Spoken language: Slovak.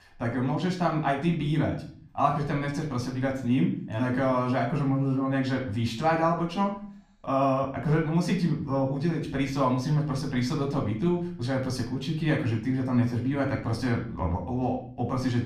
tak môžeš tam aj ty bývať. Ale akože tam nechceš proste bývať s ním, ja. tak že akože možno, že on nejakže vyštvať alebo čo, Uh, akože musíte udeliť príslo, musíš mať proste do toho bytu, musíš mať proste kľúčiky, akože tým, že tam nechceš bývať, tak proste ho že